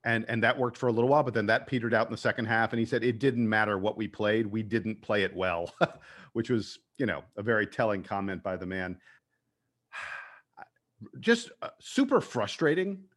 and, and that worked for a little while but then that petered out in the second half and he said it didn't matter what we played we didn't play it well which was you know a very telling comment by the man just uh, super frustrating